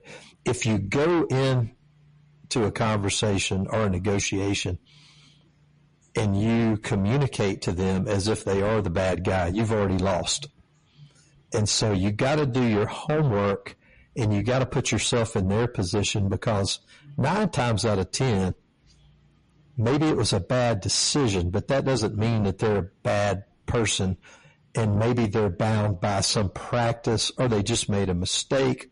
if you go in to a conversation or a negotiation and you communicate to them as if they are the bad guy you've already lost and so you got to do your homework and you got to put yourself in their position because nine times out of ten maybe it was a bad decision but that doesn't mean that they're a bad person and maybe they're bound by some practice or they just made a mistake